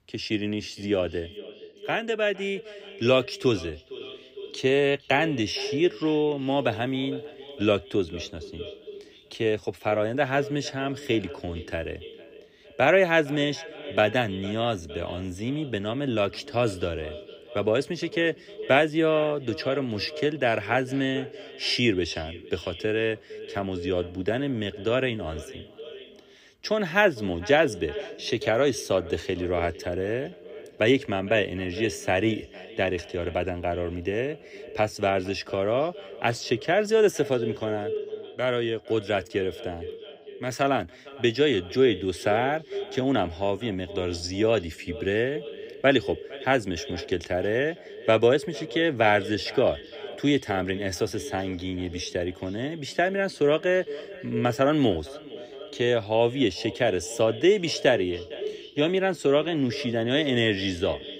که شیرینیش زیاده قند بعدی لاکتوزه که قند شیر رو ما به همین لاکتوز میشناسیم که خب فرایند هضمش هم خیلی کندتره برای هضمش بدن نیاز به آنزیمی به نام لاکتاز داره و باعث میشه که بعضیا دچار مشکل در هضم شیر بشن به خاطر کم و زیاد بودن مقدار این آنزیم چون هضم و جذب شکرهای ساده خیلی راحت تره و یک منبع انرژی سریع در اختیار بدن قرار میده پس ورزشکارا از شکر زیاد استفاده میکنن برای قدرت گرفتن مثلا به جای جوی دو سر که اونم حاوی مقدار زیادی فیبره ولی خب هضمش مشکل تره و باعث میشه که ورزشکار توی تمرین احساس سنگینی بیشتری کنه بیشتر میرن سراغ مثلا موز که حاوی شکر ساده بیشتریه یا میرن سراغ نوشیدنی های انرژیزا